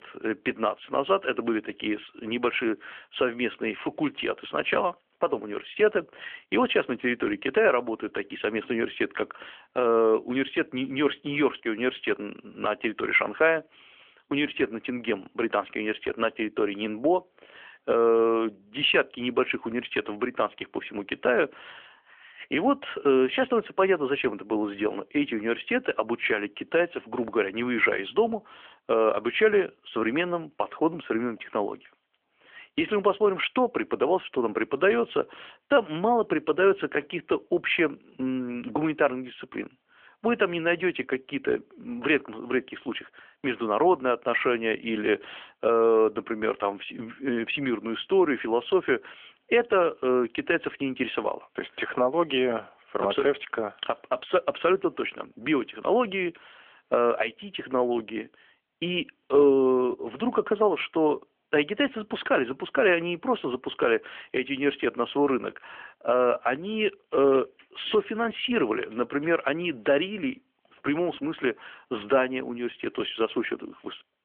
15 назад. Это были такие небольшие совместные факультеты сначала, потом университеты. И вот сейчас на территории Китая работают такие совместные университеты, как университет, Нью-Йорк, Нью-Йоркский университет на территории Шанхая, университет на Тингем, британский университет на территории Нинбо, десятки небольших университетов британских по всему Китаю, и вот сейчас становится понятно, зачем это было сделано. Эти университеты обучали китайцев, грубо говоря, не выезжая из дома, обучали современным подходом, современным технологиям. Если мы посмотрим, что преподавалось, что там преподается, там мало преподается каких-то общегуманитарных дисциплин. Вы там не найдете какие-то, в, редком, в редких случаях, международные отношения или, например, там, всемирную историю, философию. Это китайцев не интересовало. То есть технологии, фармацевтика. Абсолютно, аб- абсолютно точно. Биотехнологии, IT-технологии. И вдруг оказалось, что... А китайцы запускали, запускали, они не просто запускали эти университеты на свой рынок, они софинансировали, например, они дарили в прямом смысле здание университета, то есть за свой счет их